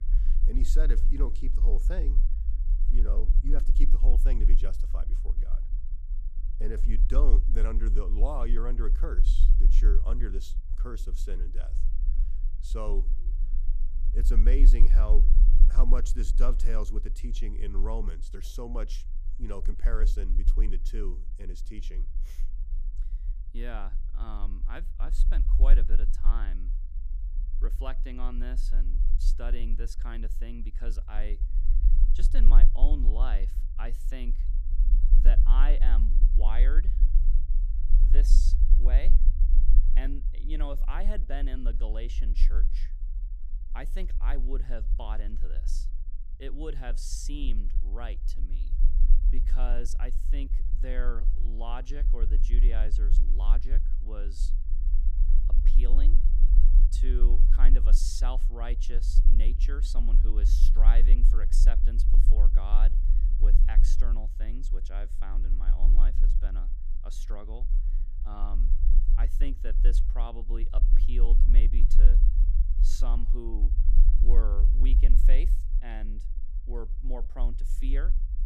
And he said if you don't keep the whole thing, you know, you have to keep the whole thing to be justified before God. And if you don't, then under the law you're under a curse, that you're under this curse of sin and death. So it's amazing how how much this dovetails with the teaching in Romans. There's so much you know comparison between the two in his teaching. Yeah, um, I've, I've spent quite a bit of time reflecting on this and studying this kind of thing because I just in my own life, I think that I am wired this way. And, you know, if I had been in the Galatian church, I think I would have bought into this. It would have seemed right to me because I think their logic or the Judaizers' logic was appealing to kind of a self righteous nature, someone who is striving for acceptance before God with external things, which I've found in my own life has been a, a struggle. Um, I think that this probably appealed maybe to some who were weak in faith and were more prone to fear